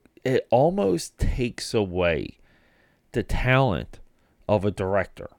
it almost takes away the talent of a director